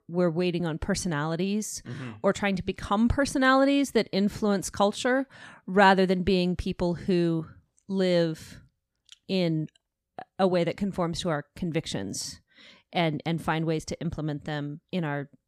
we're waiting on personalities mm-hmm. or trying to become personalities that influence culture rather than being people who live in a way that conforms to our convictions and and find ways to implement them in our